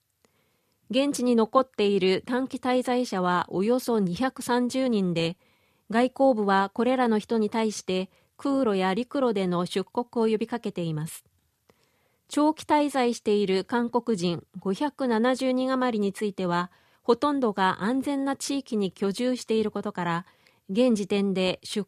。現地に残っている短期滞在者はおよそ二百三十人で、外交部はこれらの人に対して、空路や陸路での出国を呼びかけています。長期滞在している韓国人五百七十二余りについては、ほとんどが安全な地域に居住していることから、現時点で出